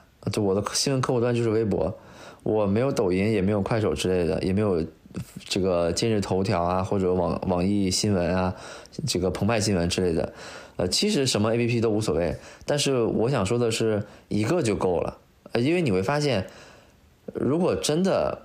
就我的新闻客户端就是微博，我没有抖音，也没有快手之类的，也没有这个今日头条啊，或者网网易新闻啊，这个澎湃新闻之类的。呃，其实什么 A P P 都无所谓，但是我想说的是，一个就够了。呃，因为你会发现，如果真的